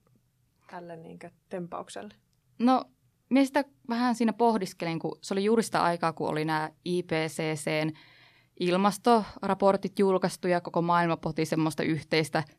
tälle tempaukselle? No, minä sitä vähän siinä pohdiskelin, kun se oli juuri sitä aikaa, kun oli nämä IPCC-ilmastoraportit julkaistu ja koko maailma pohtii semmoista yhteistä